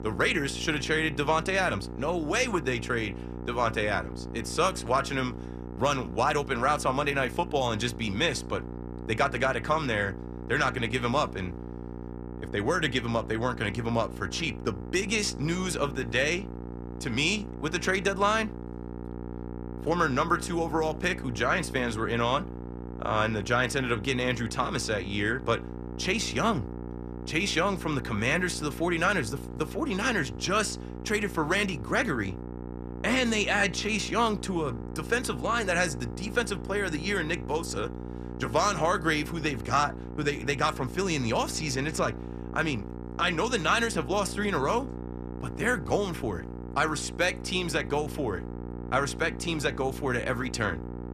The Raiders should have traded Devontae Adams. No way would they trade. Devonte Adams. It sucks watching him run wide open routes on Monday Night Football and just be missed, but they got the guy to come there. They're not going to give him up and if they were to give him up, they weren't going to give him up for cheap. The biggest news of the day to me with the trade deadline, former number 2 overall pick who Giants fans were in on, uh, and the Giants ended up getting Andrew Thomas that year, but Chase Young. Chase Young from the Commanders to the 49ers. The, the 49ers just traded for Randy Gregory. And they add Chase Young to a defensive line that has the defensive player of the year in Nick Bosa. Javon Hargrave, who they've got, who they, they got from Philly in the offseason. It's like, I mean, I know the Niners have lost three in a row, but they're going for it. I respect teams that go for it. I respect teams that go for it at every turn.